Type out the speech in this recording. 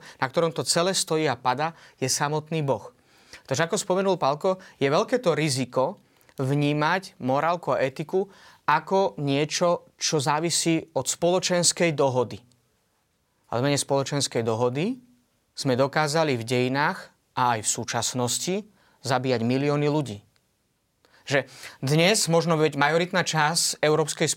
na ktorom to celé stojí a pada, je samotný Boh. Takže, ako spomenul Pálko, je veľké to riziko vnímať morálku a etiku ako niečo, čo závisí od spoločenskej dohody. Ale zmene spoločenskej dohody sme dokázali v dejinách a aj v súčasnosti Zabíjať milióny ľudí. Že dnes možno veď majoritná časť európskej